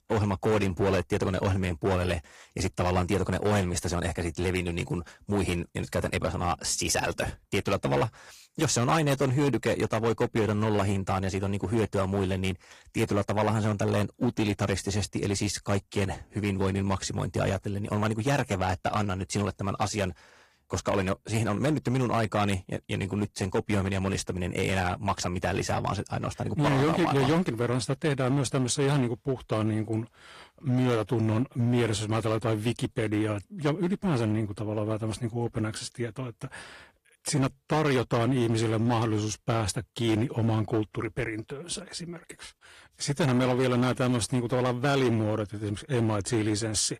ohjelmakoodin puolelle, tietokoneohjelmien puolelle, ja sitten tavallaan tietokoneohjelmista se on ehkä sitten levinnyt niin kuin muihin, ja nyt käytän epäsanaa, sisältö tietyllä mm-hmm. tavalla jos se on aineeton hyödyke, jota voi kopioida nolla hintaan ja siitä on niin kuin hyötyä muille, niin tietyllä tavallahan se on utilitaristisesti, eli siis kaikkien hyvinvoinnin maksimointia ajatellen, niin on vaan niin kuin järkevää, että annan nyt sinulle tämän asian, koska olen jo, siihen on mennyt minun aikaani ja, ja niin kuin nyt sen kopioiminen ja monistaminen ei enää maksa mitään lisää, vaan se ainoastaan niin kuin ja, parantaa jo, ja, jonkin, verran sitä tehdään myös tämmöisessä ihan niin kuin puhtaan niin kuin myötätunnon mielessä, jos mä ajatellaan jotain Wikipediaa ja ylipäänsä niin kuin tavallaan niin kuin open access-tietoa, että, Siinä tarjotaan ihmisille mahdollisuus päästä kiinni omaan kulttuuriperintöönsä esimerkiksi. Sittenhän meillä on vielä nämä tämmöiset niin välimuodot, että esimerkiksi MIT-lisenssi,